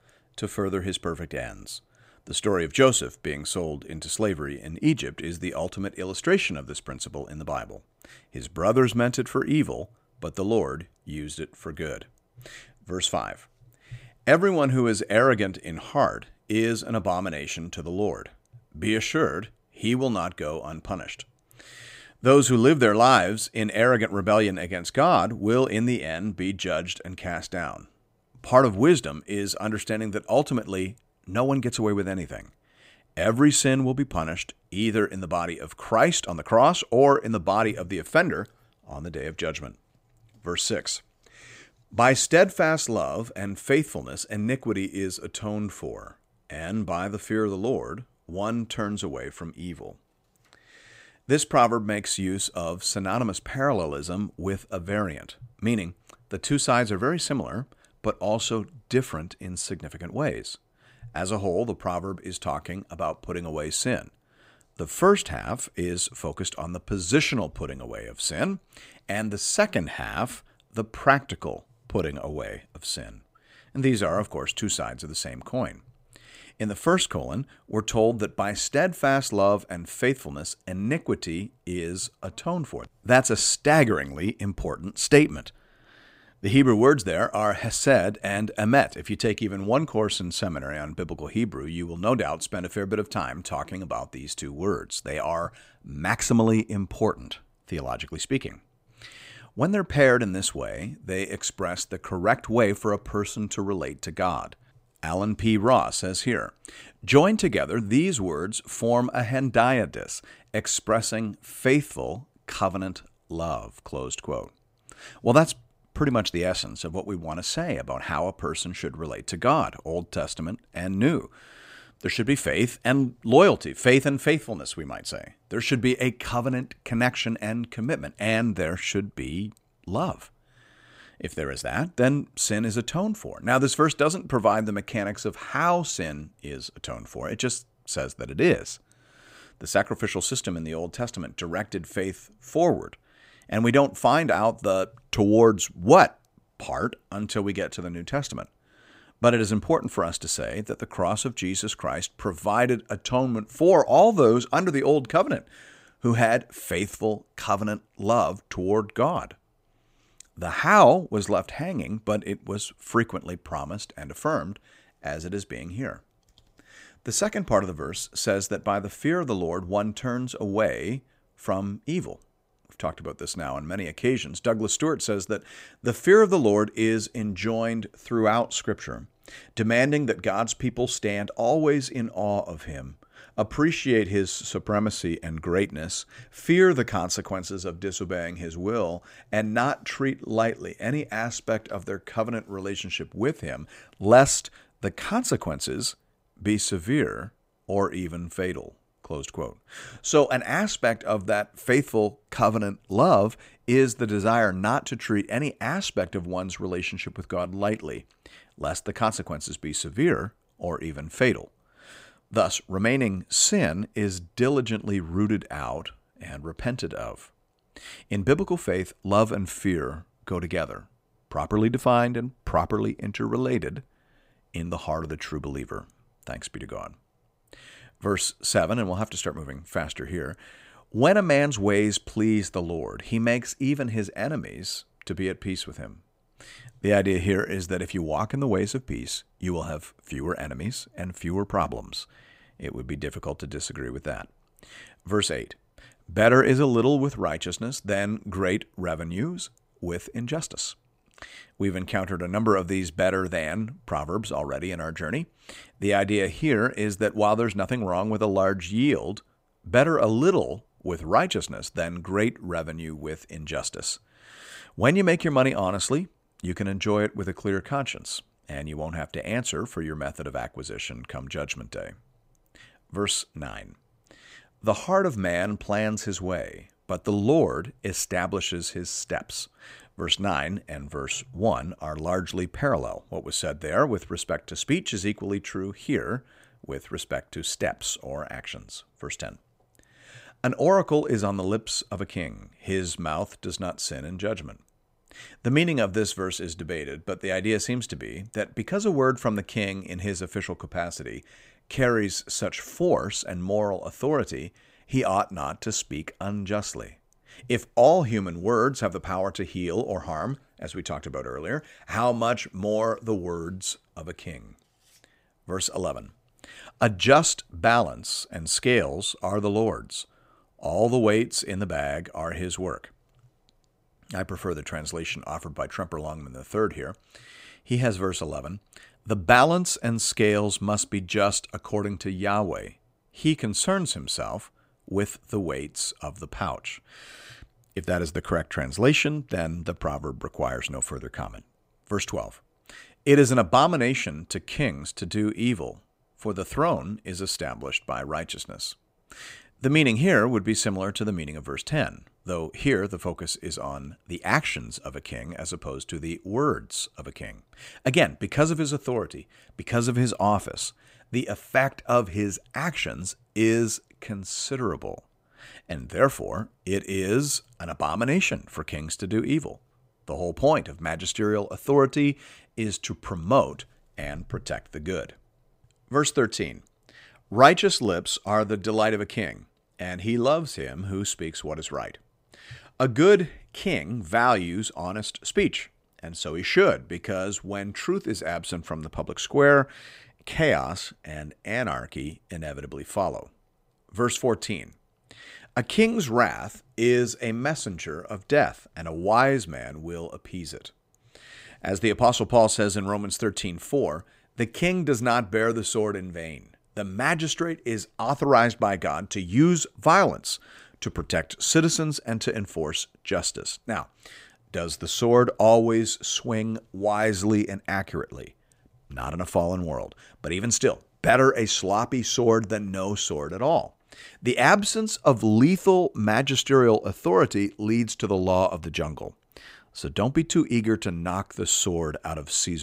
to further His perfect ends. The story of Joseph being sold into slavery in Egypt is the ultimate illustration of this principle in the Bible. His brothers meant it for evil. But the Lord used it for good. Verse 5 Everyone who is arrogant in heart is an abomination to the Lord. Be assured, he will not go unpunished. Those who live their lives in arrogant rebellion against God will in the end be judged and cast down. Part of wisdom is understanding that ultimately no one gets away with anything. Every sin will be punished, either in the body of Christ on the cross or in the body of the offender on the day of judgment. Verse 6 By steadfast love and faithfulness, iniquity is atoned for, and by the fear of the Lord, one turns away from evil. This proverb makes use of synonymous parallelism with a variant, meaning the two sides are very similar, but also different in significant ways. As a whole, the proverb is talking about putting away sin. The first half is focused on the positional putting away of sin, and the second half, the practical putting away of sin. And these are, of course, two sides of the same coin. In the first colon, we're told that by steadfast love and faithfulness, iniquity is atoned for. That's a staggeringly important statement. The Hebrew words there are hesed and emet. If you take even one course in seminary on biblical Hebrew, you will no doubt spend a fair bit of time talking about these two words. They are maximally important, theologically speaking. When they're paired in this way, they express the correct way for a person to relate to God. Alan P. Ross says here Joined together, these words form a handiadis, expressing faithful covenant love. Well, that's Pretty much the essence of what we want to say about how a person should relate to God, Old Testament and New. There should be faith and loyalty, faith and faithfulness, we might say. There should be a covenant connection and commitment, and there should be love. If there is that, then sin is atoned for. Now, this verse doesn't provide the mechanics of how sin is atoned for, it just says that it is. The sacrificial system in the Old Testament directed faith forward. And we don't find out the towards what part until we get to the New Testament. But it is important for us to say that the cross of Jesus Christ provided atonement for all those under the Old Covenant who had faithful covenant love toward God. The how was left hanging, but it was frequently promised and affirmed, as it is being here. The second part of the verse says that by the fear of the Lord one turns away from evil. Talked about this now on many occasions. Douglas Stewart says that the fear of the Lord is enjoined throughout Scripture, demanding that God's people stand always in awe of Him, appreciate His supremacy and greatness, fear the consequences of disobeying His will, and not treat lightly any aspect of their covenant relationship with Him, lest the consequences be severe or even fatal. Closed quote. So, an aspect of that faithful covenant love is the desire not to treat any aspect of one's relationship with God lightly, lest the consequences be severe or even fatal. Thus, remaining sin is diligently rooted out and repented of. In biblical faith, love and fear go together, properly defined and properly interrelated in the heart of the true believer. Thanks be to God. Verse 7, and we'll have to start moving faster here. When a man's ways please the Lord, he makes even his enemies to be at peace with him. The idea here is that if you walk in the ways of peace, you will have fewer enemies and fewer problems. It would be difficult to disagree with that. Verse 8 Better is a little with righteousness than great revenues with injustice. We've encountered a number of these better than proverbs already in our journey. The idea here is that while there's nothing wrong with a large yield, better a little with righteousness than great revenue with injustice. When you make your money honestly, you can enjoy it with a clear conscience, and you won't have to answer for your method of acquisition come judgment day. Verse nine The heart of man plans his way, but the Lord establishes his steps. Verse 9 and verse 1 are largely parallel. What was said there with respect to speech is equally true here with respect to steps or actions. Verse 10. An oracle is on the lips of a king. His mouth does not sin in judgment. The meaning of this verse is debated, but the idea seems to be that because a word from the king in his official capacity carries such force and moral authority, he ought not to speak unjustly. If all human words have the power to heal or harm, as we talked about earlier, how much more the words of a king. Verse 11. A just balance and scales are the Lord's. All the weights in the bag are his work. I prefer the translation offered by Tremper Longman the 3rd here. He has verse 11. The balance and scales must be just according to Yahweh. He concerns himself with the weights of the pouch. If that is the correct translation, then the proverb requires no further comment. Verse 12 It is an abomination to kings to do evil, for the throne is established by righteousness. The meaning here would be similar to the meaning of verse 10, though here the focus is on the actions of a king as opposed to the words of a king. Again, because of his authority, because of his office, the effect of his actions is considerable. And therefore it is an abomination for kings to do evil. The whole point of magisterial authority is to promote and protect the good. Verse 13 Righteous lips are the delight of a king, and he loves him who speaks what is right. A good king values honest speech, and so he should, because when truth is absent from the public square, chaos and anarchy inevitably follow. Verse 14 a king's wrath is a messenger of death and a wise man will appease it. As the apostle Paul says in Romans 13:4, the king does not bear the sword in vain. The magistrate is authorized by God to use violence to protect citizens and to enforce justice. Now, does the sword always swing wisely and accurately? Not in a fallen world, but even still, better a sloppy sword than no sword at all. The absence of lethal magisterial authority leads to the law of the jungle. So don't be too eager to knock the sword out of